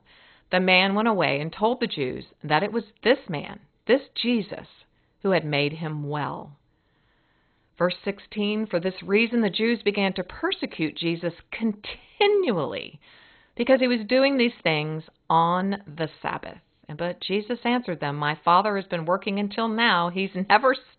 The man went away and told the Jews that it was this man, this Jesus, who had made him well. Verse 16 For this reason, the Jews began to persecute Jesus continually because he was doing these things on the Sabbath but jesus answered them my father has been working until now he's never